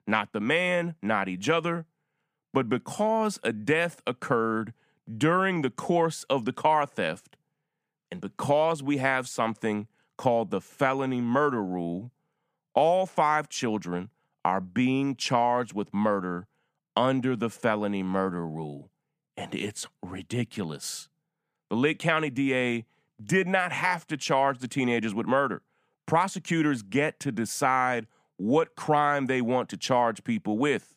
not the man, not each other. But because a death occurred during the course of the car theft, and because we have something. Called the felony murder rule, all five children are being charged with murder under the felony murder rule. And it's ridiculous. The Lake County DA did not have to charge the teenagers with murder. Prosecutors get to decide what crime they want to charge people with.